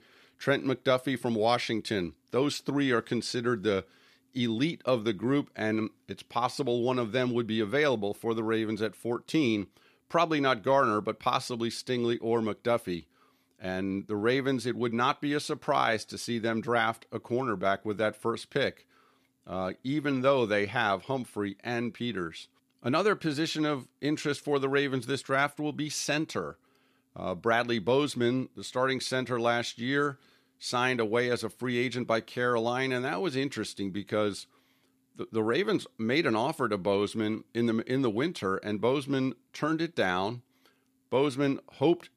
Trent McDuffie from Washington. Those three are considered the elite of the group, and it's possible one of them would be available for the Ravens at 14. Probably not Gardner, but possibly Stingley or McDuffie. And the Ravens, it would not be a surprise to see them draft a cornerback with that first pick, uh, even though they have Humphrey and Peters. Another position of interest for the Ravens this draft will be center. Uh, Bradley Bozeman, the starting center last year, signed away as a free agent by Caroline. And that was interesting because the, the Ravens made an offer to Bozeman in the, in the winter, and Bozeman turned it down. Bozeman hoped